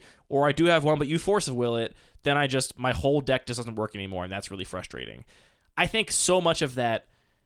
or I do have one, but you force of will it, then I just my whole deck just doesn't work anymore, and that's really frustrating. I think so much of that